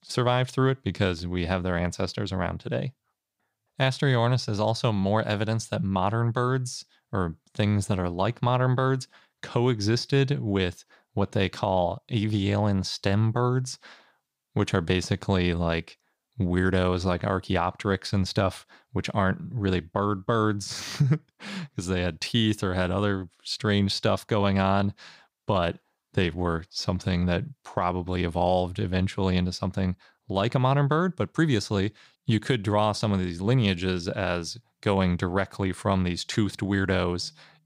survived through it because we have their ancestors around today. asteriornis is also more evidence that modern birds, or things that are like modern birds, coexisted with. What they call avialin stem birds, which are basically like weirdos like Archaeopteryx and stuff, which aren't really bird birds because they had teeth or had other strange stuff going on, but they were something that probably evolved eventually into something like a modern bird. But previously, you could draw some of these lineages as going directly from these toothed weirdos